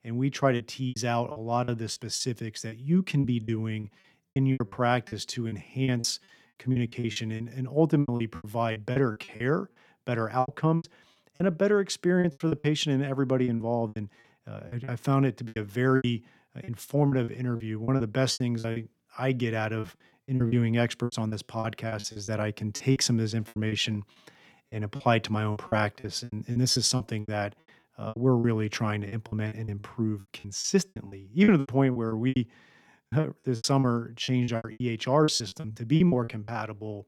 and we try to tease out a lot of the specifics that you can be doing in your practice to enhance communication and, and ultimately provide better care better outcomes and a better experience for the patient and everybody involved and uh, I, I found it to be a very informative interview one of the best things I, I get out of interviewing experts on this podcast is that i can take some of this information and apply it to my own practice and, and this is something that uh, we're really trying to implement and improve consistently even to the point where we uh, this summer changed our ehr system to be more compatible